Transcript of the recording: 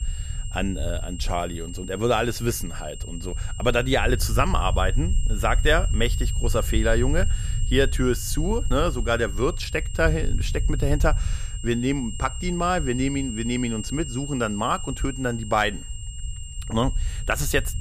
an, äh, an Charlie und so und er würde alles wissen halt und so aber da die ja alle zusammenarbeiten sagt er mächtig großer Fehler Junge hier Tür ist zu ne sogar der Wirt steckt dahin steckt mit dahinter wir nehmen packt ihn mal wir nehmen wir nehmen ihn uns mit suchen dann Mark und töten dann die beiden ne? das ist jetzt